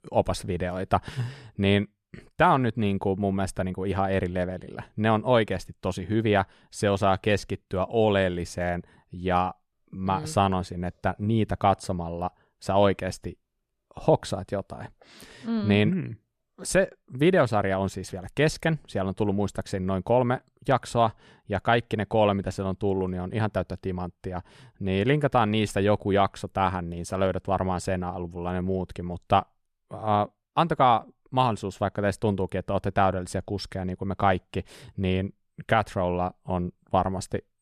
mm. niin tämä on nyt niinku mun mielestä niinku ihan eri levelillä. Ne on oikeasti tosi hyviä, se osaa keskittyä oleelliseen, ja mä mm. sanoisin, että niitä katsomalla sä oikeasti hoksaat jotain, mm. niin se videosarja on siis vielä kesken. Siellä on tullut muistaakseni noin kolme jaksoa, ja kaikki ne kolme, mitä siellä on tullut, niin on ihan täyttä timanttia. Niin linkataan niistä joku jakso tähän, niin sä löydät varmaan sen alvulla ne muutkin, mutta uh, antakaa mahdollisuus, vaikka teistä tuntuukin, että olette täydellisiä kuskeja, niin kuin me kaikki, niin Catrolla on varmasti